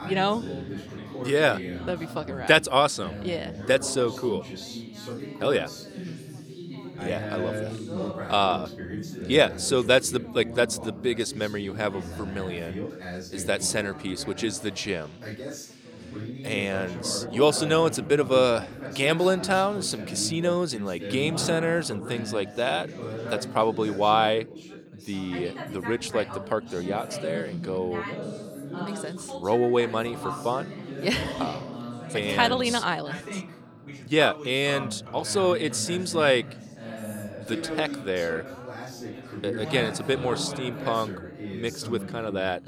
you know yeah that'd be fucking right that's awesome yeah that's so cool hell yeah mm-hmm. yeah i love that uh, yeah so that's the like that's the biggest memory you have of Vermilion is that centerpiece which is the gym and you also know it's a bit of a gambling town there's some casinos and like game centers and things like that that's probably why the the rich like to park their yachts there and mm-hmm. go that makes sense throw away money for fun yeah uh, it's like and, catalina island yeah and also it seems like the tech there again it's a bit more steampunk mixed with kind of that